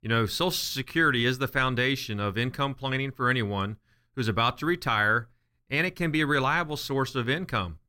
You know, Social Security is the foundation of income planning for anyone who's about to retire, and it can be a reliable source of income.